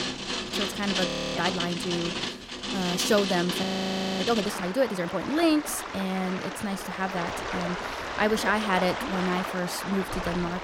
so it's kind of a yeah. guideline to uh, show them it's like okay this is how you do it these are important links and it's nice to have that and I wish I had it when I first moved to